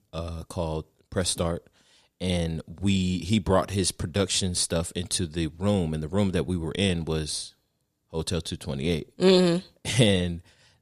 uh, called Press Start, and we he brought his production stuff into the room, and the room that we were in was Hotel Two Twenty Eight, mm-hmm. and